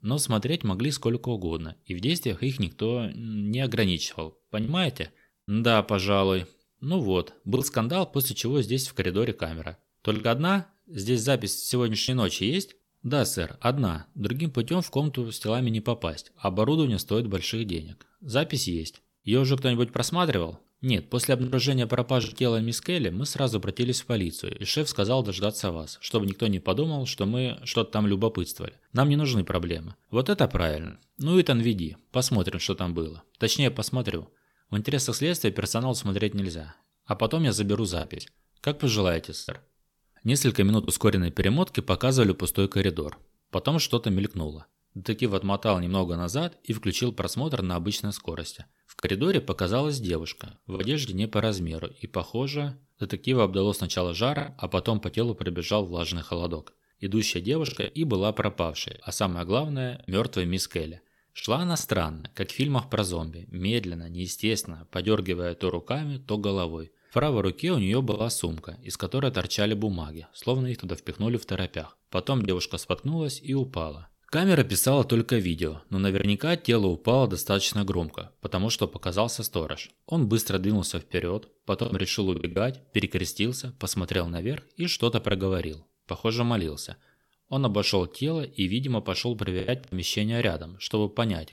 Но смотреть могли сколько угодно. И в действиях их никто не ограничивал. Понимаете? Да, пожалуй. Ну вот, был скандал, после чего здесь в коридоре камера. Только одна? Здесь запись сегодняшней ночи есть? «Да, сэр, одна. Другим путем в комнату с телами не попасть. Оборудование стоит больших денег. Запись есть. Ее уже кто-нибудь просматривал?» «Нет, после обнаружения пропажи тела мисс Келли, мы сразу обратились в полицию, и шеф сказал дождаться вас, чтобы никто не подумал, что мы что-то там любопытствовали. Нам не нужны проблемы». «Вот это правильно. Ну и танведи. Посмотрим, что там было. Точнее, посмотрю. В интересах следствия персонал смотреть нельзя. А потом я заберу запись. Как пожелаете, сэр». Несколько минут ускоренной перемотки показывали пустой коридор. Потом что-то мелькнуло. Детектив отмотал немного назад и включил просмотр на обычной скорости. В коридоре показалась девушка, в одежде не по размеру, и похоже, детектива обдало сначала жаром, а потом по телу пробежал влажный холодок. Идущая девушка и была пропавшей, а самое главное – мертвой мисс Келли. Шла она странно, как в фильмах про зомби, медленно, неестественно, подергивая то руками, то головой. В правой руке у нее была сумка, из которой торчали бумаги, словно их туда впихнули в торопях. Потом девушка споткнулась и упала. Камера писала только видео, но наверняка тело упало достаточно громко, потому что показался сторож. Он быстро двинулся вперед, потом решил убегать, перекрестился, посмотрел наверх и что-то проговорил. Похоже, молился. Он обошел тело и, видимо, пошел проверять помещение рядом, чтобы